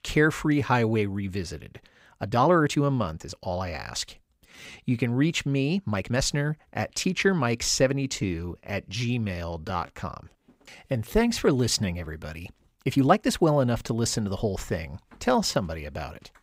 carefreehighwayrevisited. A dollar or two a month is all I ask. You can reach me, Mike Messner, at teachermike72 at gmail.com. And thanks for listening, everybody. If you like this well enough to listen to the whole thing, tell somebody about it.